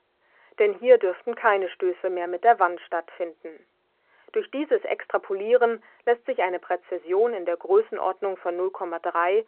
Denn hier dürften keine Stöße mehr mit der Wand stattfinden. Durch dieses Extrapolieren lässt sich eine Präzision in der Größenordnung von